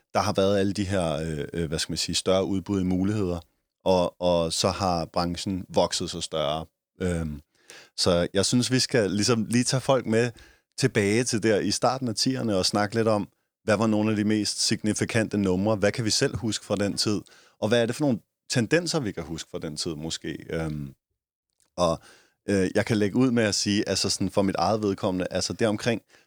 der har været alle de her, hvad skal man sige, større udbud i muligheder. Og, og så har branchen vokset så større. Så jeg synes, vi skal ligesom lige tage folk med tilbage til der i starten af 10'erne og snakke lidt om, hvad var nogle af de mest signifikante numre? Hvad kan vi selv huske fra den tid? Og hvad er det for nogle tendenser, vi kan huske fra den tid måske? Og jeg kan lægge ud med at sige, altså sådan for mit eget vedkommende, altså omkring